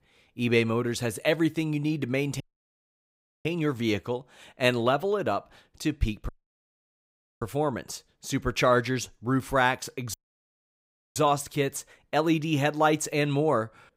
eBay Motors has everything you need to maintain your vehicle and level it up to peak performance. Superchargers, roof racks, exhaust kits, LED headlights, and more.